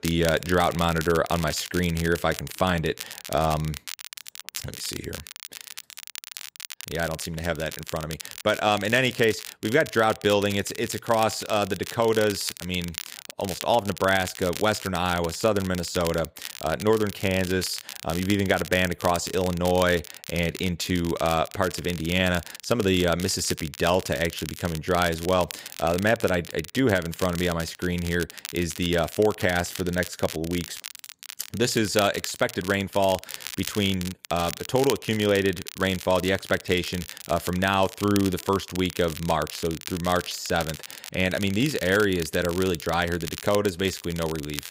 the uh, drought monitor on my screen here if I can find it. Um, let me see here. Yeah, I don't seem to have that in front of me. But um, in any case, we've got drought building. It's it's across uh, the Dakotas. I mean. Almost all of Nebraska, Western Iowa, Southern Minnesota, uh, Northern Kansas. Um, you've even got a band across Illinois and into uh, parts of Indiana. Some of the uh, Mississippi Delta actually becoming dry as well. Uh, the map that I, I do have in front of me on my screen here is the uh, forecast for the next couple of weeks this is uh, expected rainfall between uh, a total accumulated rainfall the expectation uh, from now through the first week of march so through march 7th and i mean these areas that are really dry here the dakotas basically no relief